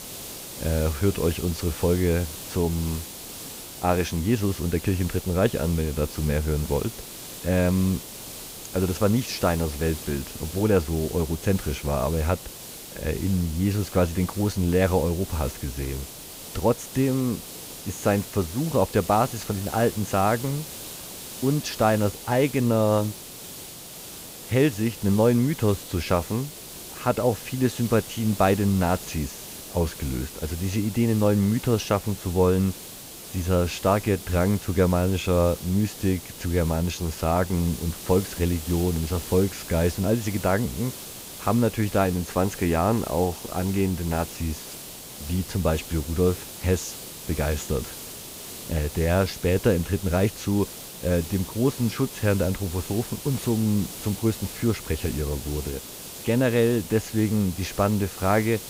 Hört euch unsere Folge zum arischen Jesus und der Kirche im Dritten Reich an, wenn ihr dazu mehr hören wollt. Also, das war nicht Steiners Weltbild, obwohl er so eurozentrisch war, aber er hat in Jesus quasi den großen Lehrer Europas gesehen. Trotzdem ist sein Versuch, auf der Basis von diesen alten Sagen und Steiners eigener Hellsicht einen neuen Mythos zu schaffen, hat auch viele Sympathien bei den Nazis ausgelöst. Also, diese Idee, einen neuen Mythos schaffen zu wollen, dieser starke Drang zu germanischer Mystik, zu germanischen Sagen und Volksreligion und dieser Volksgeist und all diese Gedanken haben natürlich da in den 20er Jahren auch angehende Nazis wie zum Beispiel Rudolf Hess begeistert, der später im Dritten Reich zu äh, dem großen Schutzherrn der Anthroposophen und zum, zum größten Fürsprecher ihrer wurde. Generell deswegen die spannende Frage,